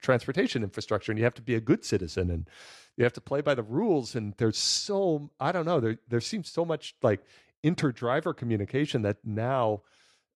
transportation infrastructure and you have to be a good citizen and you have to play by the rules. And there's so, I don't know, there, there seems so much like inter driver communication that now,